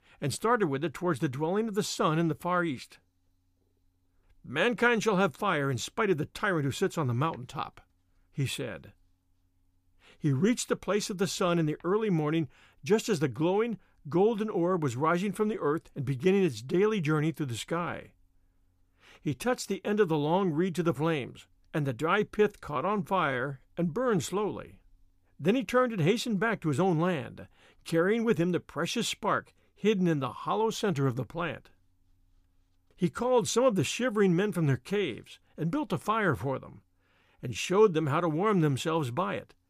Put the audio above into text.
and started with it towards the dwelling of the sun in the far east mankind shall have fire in spite of the tyrant who sits on the mountain top he said. he reached the place of the sun in the early morning just as the glowing golden orb was rising from the earth and beginning its daily journey through the sky he touched the end of the long reed to the flames and the dry pith caught on fire and burned slowly then he turned and hastened back to his own land carrying with him the precious spark. Hidden in the hollow center of the plant. He called some of the shivering men from their caves and built a fire for them and showed them how to warm themselves by it